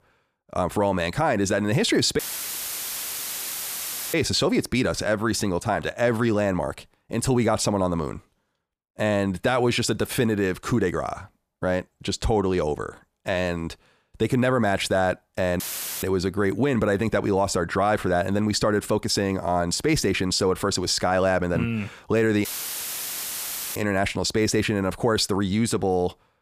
uh, for all mankind, is that in the history of space, the Soviets beat us every single time to every landmark until we got someone on the moon. And that was just a definitive coup de grace, right? Just totally over. And they could never match that, and it was a great win. But I think that we lost our drive for that, and then we started focusing on space stations. So at first it was Skylab, and then mm. later the International Space Station, and of course the reusable